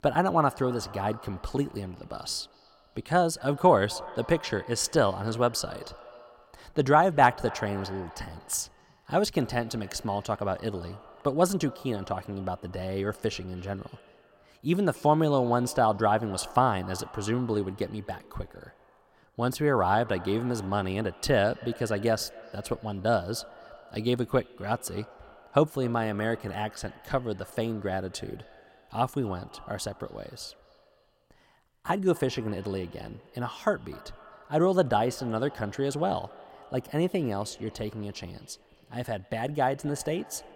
but I don't want to throw this guide completely under the bus. Because, of course, the picture is still on his website. The drive back to the train was a little tense. I was content to make small talk about Italy, but wasn't too keen on talking about the day or fishing in general. Even the Formula One style driving was fine, as it presumably would get me back quicker. Once we arrived, I gave him his money and a tip, because I guess that's what one does. I gave a quick Grazzi. Hopefully my American accent covered the feigned gratitude. Off we went, our separate ways. I'd go fishing in Italy again in a heartbeat. I'd roll the dice in another country as well. Like anything else, you're taking a chance. I've had bad guides in the States,